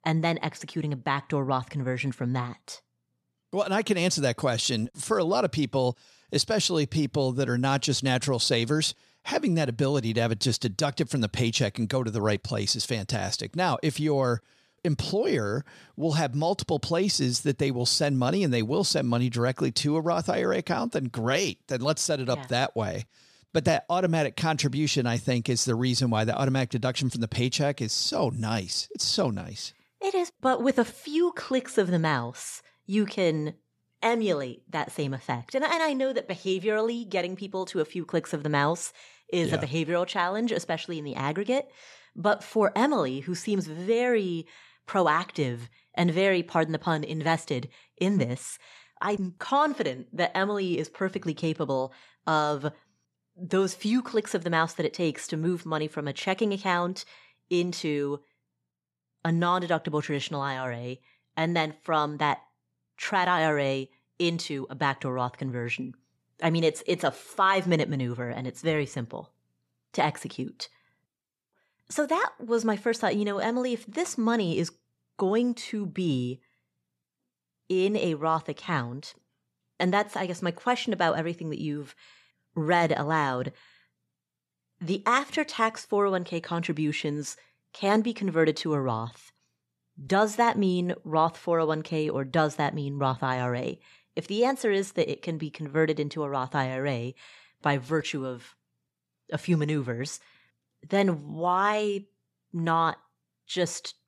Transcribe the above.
and then executing a backdoor Roth conversion from that. Well, and I can answer that question for a lot of people, especially people that are not just natural savers. Having that ability to have it just deducted from the paycheck and go to the right place is fantastic. Now, if your employer will have multiple places that they will send money and they will send money directly to a Roth IRA account, then great. Then let's set it up yeah. that way. But that automatic contribution, I think, is the reason why the automatic deduction from the paycheck is so nice. It's so nice. It is. But with a few clicks of the mouse, you can emulate that same effect. And I, and I know that behaviorally getting people to a few clicks of the mouse is yeah. a behavioral challenge, especially in the aggregate. But for Emily, who seems very proactive and very, pardon the pun, invested in this, I'm confident that Emily is perfectly capable of those few clicks of the mouse that it takes to move money from a checking account into a non deductible traditional IRA. And then from that, Trad IRA into a backdoor Roth conversion. I mean, it's it's a five-minute maneuver and it's very simple to execute. So that was my first thought. You know, Emily, if this money is going to be in a Roth account, and that's I guess my question about everything that you've read aloud, the after-tax 401k contributions can be converted to a Roth. Does that mean Roth 401k or does that mean Roth IRA? If the answer is that it can be converted into a Roth IRA by virtue of a few maneuvers, then why not just